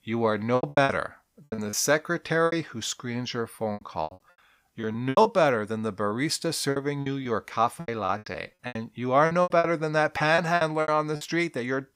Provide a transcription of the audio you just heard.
you are no better than the secretary who screens your phone call. You're no better than the barista serving you your cafe latte. And you are no better than that panhandler on the street that you're